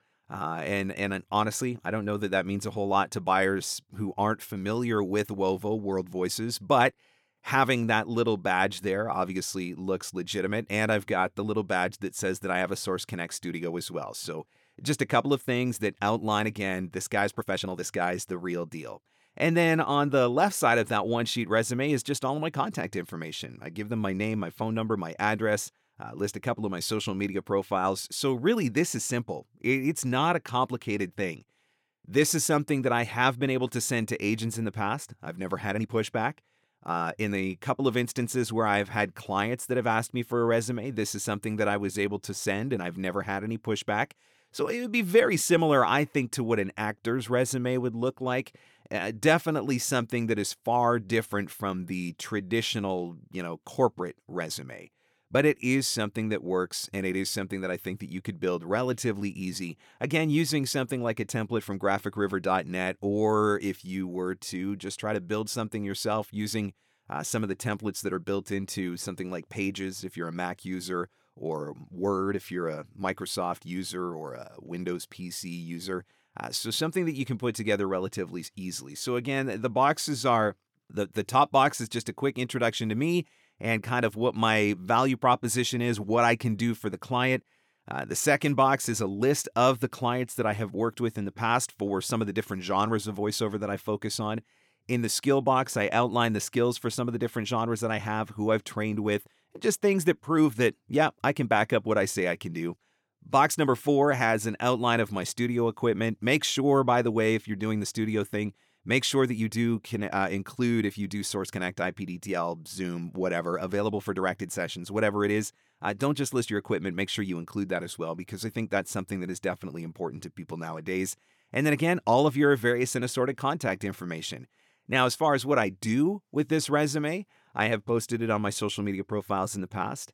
and and honestly, I don't know that that means a whole lot to buyers who aren't familiar with Wovo World Voices. But having that little badge there obviously looks legitimate, and I've got the little badge that says that I have a Source Connect Studio as well. So. Just a couple of things that outline again this guy's professional, this guy's the real deal. And then on the left side of that one sheet resume is just all of my contact information. I give them my name, my phone number, my address, uh, list a couple of my social media profiles. So, really, this is simple. It's not a complicated thing. This is something that I have been able to send to agents in the past. I've never had any pushback. Uh, in a couple of instances where I've had clients that have asked me for a resume, this is something that I was able to send and I've never had any pushback. So it would be very similar I think to what an actor's resume would look like. Uh, definitely something that is far different from the traditional, you know, corporate resume. But it is something that works and it is something that I think that you could build relatively easy. Again, using something like a template from graphicriver.net or if you were to just try to build something yourself using uh, some of the templates that are built into something like Pages if you're a Mac user or Word if you're a Microsoft user or a Windows PC user. Uh, so something that you can put together relatively easily. So again, the boxes are the the top box is just a quick introduction to me and kind of what my value proposition is, what I can do for the client. Uh, the second box is a list of the clients that I have worked with in the past for some of the different genres of voiceover that I focus on. In the skill box I outline the skills for some of the different genres that I have, who I've trained with, just things that prove that yeah, I can back up what I say I can do. Box number four has an outline of my studio equipment. Make sure, by the way, if you're doing the studio thing, make sure that you do can uh, include if you do Source Connect, IPDTL, Zoom, whatever available for directed sessions, whatever it is. Uh, don't just list your equipment. Make sure you include that as well because I think that's something that is definitely important to people nowadays. And then again, all of your various and assorted contact information. Now, as far as what I do with this resume, I have posted it on my social media profiles in the past.